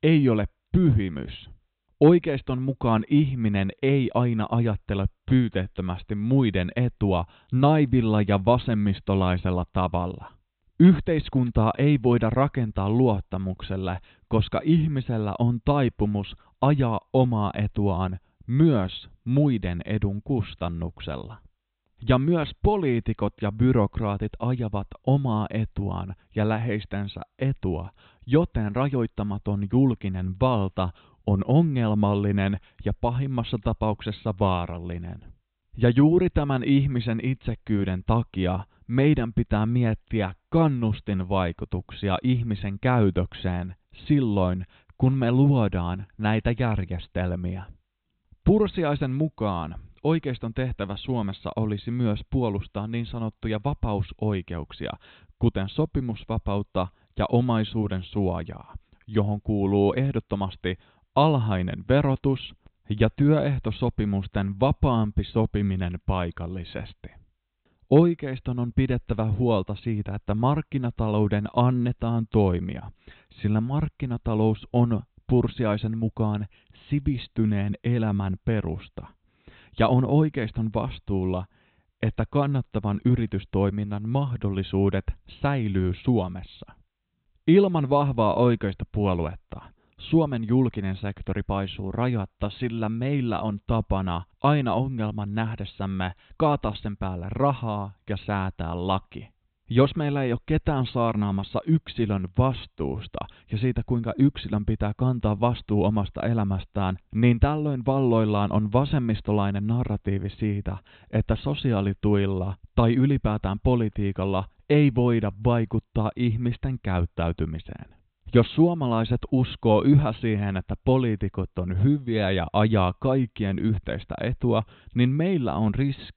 ei ole pyhimys. Oikeiston mukaan ihminen ei aina ajattele pyyteettömästi muiden etua naivilla ja vasemmistolaisella tavalla. Yhteiskuntaa ei voida rakentaa luottamukselle, koska ihmisellä on taipumus ajaa omaa etuaan myös muiden edun kustannuksella. Ja myös poliitikot ja byrokraatit ajavat omaa etuaan ja läheistensä etua, joten rajoittamaton julkinen valta on ongelmallinen ja pahimmassa tapauksessa vaarallinen. Ja juuri tämän ihmisen itsekyyden takia meidän pitää miettiä kannustin vaikutuksia ihmisen käytökseen silloin, kun me luodaan näitä järjestelmiä. Pursiaisen mukaan oikeiston tehtävä Suomessa olisi myös puolustaa niin sanottuja vapausoikeuksia, kuten sopimusvapautta ja omaisuuden suojaa, johon kuuluu ehdottomasti alhainen verotus ja työehtosopimusten vapaampi sopiminen paikallisesti. Oikeiston on pidettävä huolta siitä, että markkinatalouden annetaan toimia, sillä markkinatalous on pursiaisen mukaan sivistyneen elämän perusta. Ja on oikeiston vastuulla, että kannattavan yritystoiminnan mahdollisuudet säilyy Suomessa. Ilman vahvaa oikeista puoluetta Suomen julkinen sektori paisuu rajoitta, sillä meillä on tapana aina ongelman nähdessämme kaataa sen päälle rahaa ja säätää laki. Jos meillä ei ole ketään saarnaamassa yksilön vastuusta ja siitä, kuinka yksilön pitää kantaa vastuu omasta elämästään, niin tällöin valloillaan on vasemmistolainen narratiivi siitä, että sosiaalituilla tai ylipäätään politiikalla ei voida vaikuttaa ihmisten käyttäytymiseen. Jos suomalaiset uskoo yhä siihen, että poliitikot on hyviä ja ajaa kaikkien yhteistä etua, niin meillä on